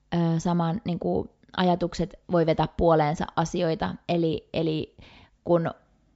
saman niin ajatukset voi vetää puoleensa asioita. Eli, eli kun